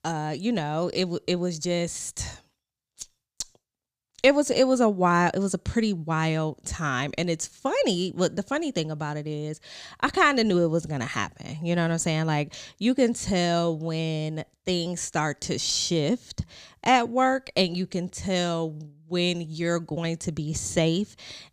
you know, it it was just it was it was a wild it was a pretty wild time and it's funny what the funny thing about it is. I kind of knew it was going to happen. You know what I'm saying? Like you can tell when things start to shift at work and you can tell when you're going to be safe